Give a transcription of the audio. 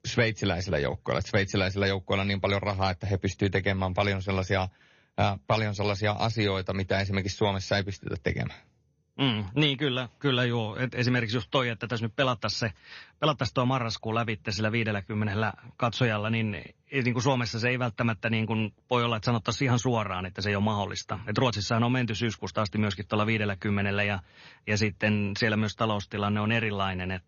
sveitsiläisillä joukkoilla. Et sveitsiläisillä joukkoilla on niin paljon rahaa, että he pystyvät tekemään paljon sellaisia, äh, paljon sellaisia asioita, mitä esimerkiksi Suomessa ei pystytä tekemään. Mm, niin kyllä, kyllä juu. Et esimerkiksi just toi, että tässä nyt pelattaisiin pelattais tuo marraskuun lävitse 50 katsojalla, niin, niin Suomessa se ei välttämättä niin voi olla, että sanottaisiin ihan suoraan, että se ei ole mahdollista. Et Ruotsissahan on menty syyskuusta asti myöskin tuolla 50 ja, ja sitten siellä myös taloustilanne on erilainen,